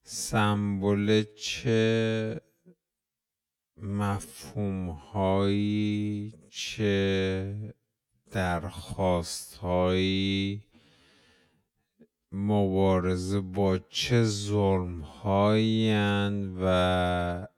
سمبوله چه مفهومهایی چه درخواستهایی مبارزه با چه ظلمهایی و